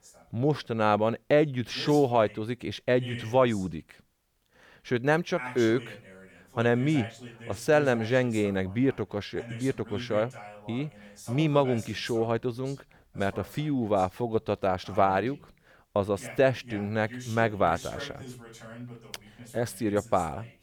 mostanában együtt sóhajtozik és együtt vajúdik. Sőt, nem csak ők, hanem mi, a szellem zsengéjének birtokos- birtokosai, mi magunk is sóhajtozunk, mert a fiúvá fogadtatást várjuk, azaz testünknek megváltását. Ezt írja Pál.